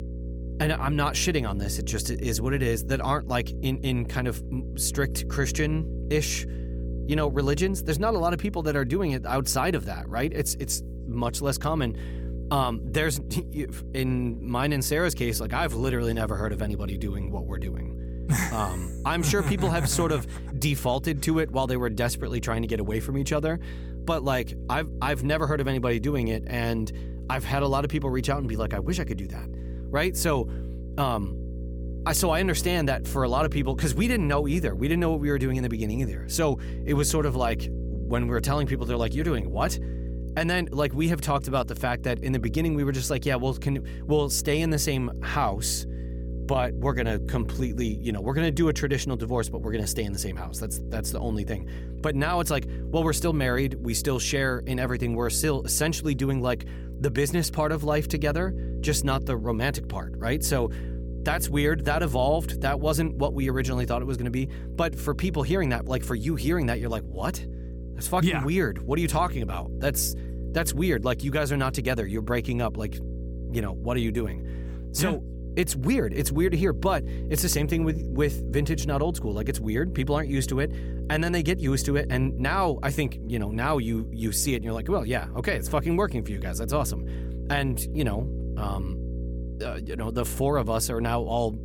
I'm not shitting on this. It just is what it is that aren't like in, in kind of strict Christian ish you know religions. There's not a lot of people that are doing it outside of that, right? it's It's much less common. Um, there's in mine and Sarah's case, like I've literally never heard of anybody doing what we're doing. Um, I'm sure people have sort of defaulted to it while they were desperately trying to get away from each other. but like i've I've never heard of anybody doing it, and I've had a lot of people reach out and be like, I wish I could do that. Right, so, um, I so I understand that for a lot of people, because we didn't know either, we didn't know what we were doing in the beginning either. So it was sort of like when we were telling people, they're like, "You're doing what?" And then like we have talked about the fact that in the beginning we were just like, "Yeah, we'll can we'll stay in the same house." But we're gonna completely, you know, we're gonna do a traditional divorce, but we're gonna stay in the same house. That's that's the only thing. But now it's like, well, we're still married, we still share in everything, we're still essentially doing like the business part of life together, just not the romantic part, right? So that's weird, that evolved, that wasn't what we originally thought it was gonna be. But for people hearing that, like for you hearing that, you're like, What? That's fucking yeah. weird. What are you talking about? That's that's weird. Like you guys are not together, you're breaking up, like, you know, what are you doing? So yeah. It's weird. It's weird to hear, but it's the same thing with with vintage, not old school. Like it's weird. People aren't used to it, and then they get used to it. And now I think you know. Now you you see it, and you're like, well, yeah, okay, it's fucking working for you guys. That's awesome. And you know, um, uh, you know, the four of us are now all